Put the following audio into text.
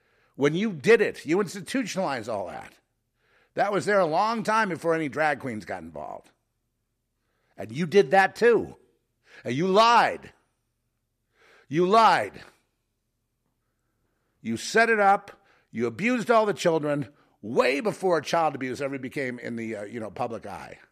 When you did it, you institutionalized all that. That was there a long time before any drag queens got involved. And you did that too. And you lied. You lied. You set it up. You abused all the children way before child abuse ever became in the uh, you know, public eye.